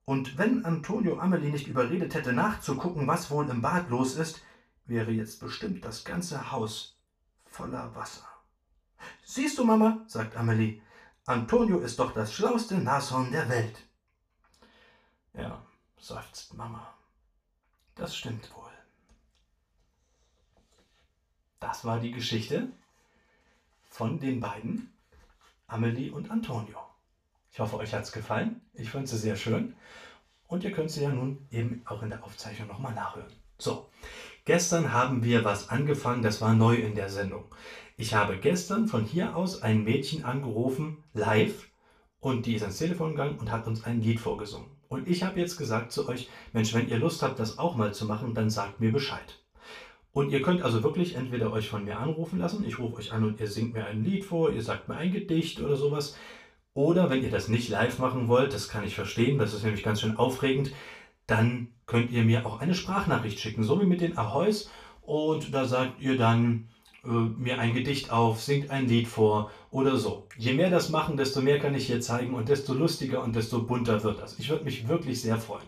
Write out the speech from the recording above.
Und wenn Antonio Amelie nicht überredet hätte, nachzugucken, was wohl im Bad los ist, wäre jetzt bestimmt das ganze Haus voller Wasser. Siehst du, Mama, sagt Amelie, Antonio ist doch das schlauste Nashorn der Welt. Ja, seufzt Mama. Das stimmt wohl. Das war die Geschichte von den beiden Amelie und Antonio. Ich hoffe, euch hat's gefallen. Ich fand sie sehr schön. Und ihr könnt sie ja nun eben auch in der Aufzeichnung nochmal nachhören. So, gestern haben wir was angefangen, das war neu in der Sendung. Ich habe gestern von hier aus ein Mädchen angerufen, live, und die ist ans Telefon gegangen und hat uns ein Lied vorgesungen. Und ich habe jetzt gesagt zu euch, Mensch, wenn ihr Lust habt, das auch mal zu machen, dann sagt mir Bescheid. Und ihr könnt also wirklich entweder euch von mir anrufen lassen, ich rufe euch an und ihr singt mir ein Lied vor, ihr sagt mir ein Gedicht oder sowas. Oder wenn ihr das nicht live machen wollt, das kann ich verstehen, das ist nämlich ganz schön aufregend, dann könnt ihr mir auch eine Sprachnachricht schicken, so wie mit den Ahois. Und da sagt ihr dann äh, mir ein Gedicht auf, singt ein Lied vor oder so. Je mehr das machen, desto mehr kann ich hier zeigen und desto lustiger und desto bunter wird das. Ich würde mich wirklich sehr